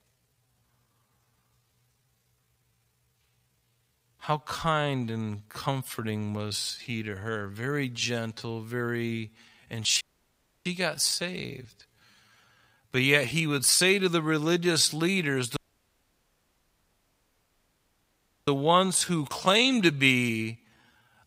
how kind and comforting was he to her very gentle very. and she got saved but yet he would say to the religious leaders the ones who claim to be